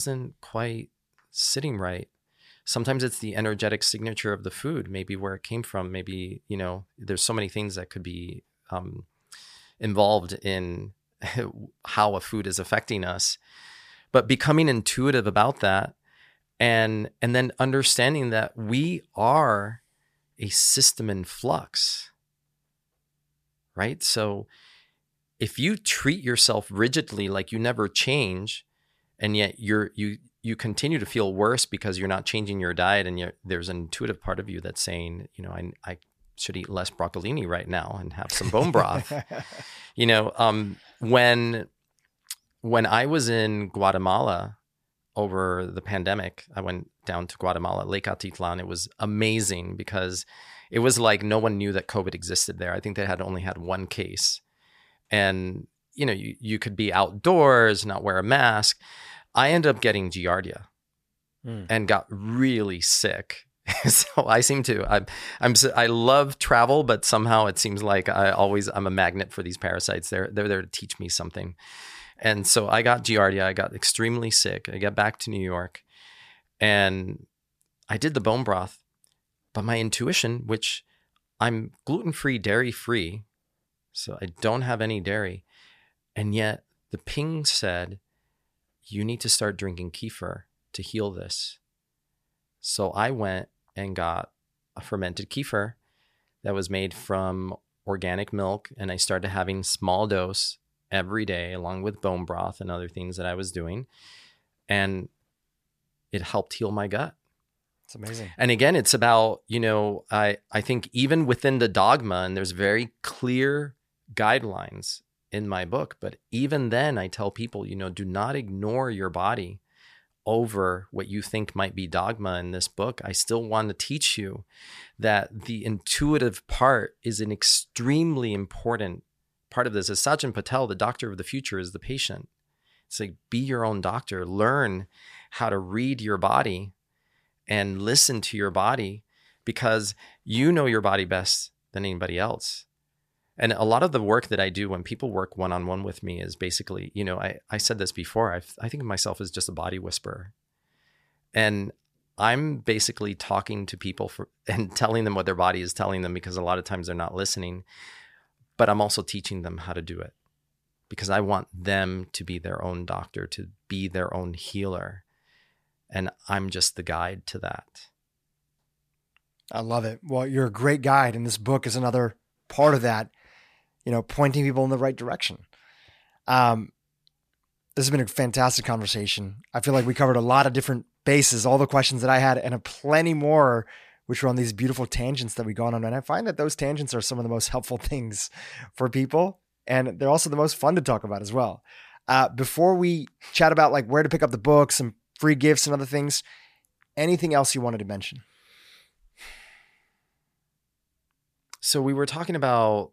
quite sitting right." Sometimes it's the energetic signature of the food, maybe where it came from, maybe, you know, there's so many things that could be um involved in how a food is affecting us, but becoming intuitive about that and, and then understanding that we are a system in flux, right? So if you treat yourself rigidly, like you never change and yet you're, you, you continue to feel worse because you're not changing your diet. And yet there's an intuitive part of you that's saying, you know, I, I, should eat less broccolini right now and have some bone broth. you know, um, when, when I was in Guatemala over the pandemic, I went down to Guatemala, Lake Atitlan. It was amazing because it was like no one knew that COVID existed there. I think they had only had one case. And, you know, you, you could be outdoors, not wear a mask. I ended up getting Giardia mm. and got really sick. so I seem to. I I'm s am I love travel, but somehow it seems like I always I'm a magnet for these parasites. They're they're there to teach me something. And so I got Giardia, I got extremely sick, I got back to New York, and I did the bone broth, but my intuition, which I'm gluten free, dairy free. So I don't have any dairy. And yet the ping said, You need to start drinking kefir to heal this. So I went and got a fermented kefir that was made from organic milk and i started having small dose every day along with bone broth and other things that i was doing and it helped heal my gut it's amazing and again it's about you know i, I think even within the dogma and there's very clear guidelines in my book but even then i tell people you know do not ignore your body over what you think might be dogma in this book I still want to teach you that the intuitive part is an extremely important part of this as Sajan Patel the doctor of the future is the patient it's like be your own doctor learn how to read your body and listen to your body because you know your body best than anybody else and a lot of the work that I do when people work one on one with me is basically, you know, I, I said this before, I've, I think of myself as just a body whisperer. And I'm basically talking to people for, and telling them what their body is telling them because a lot of times they're not listening. But I'm also teaching them how to do it because I want them to be their own doctor, to be their own healer. And I'm just the guide to that. I love it. Well, you're a great guide. And this book is another part of that. You know, pointing people in the right direction. Um, this has been a fantastic conversation. I feel like we covered a lot of different bases, all the questions that I had, and a plenty more, which were on these beautiful tangents that we've gone on. And I find that those tangents are some of the most helpful things for people, and they're also the most fun to talk about as well. Uh, before we chat about like where to pick up the books and free gifts and other things, anything else you wanted to mention? So we were talking about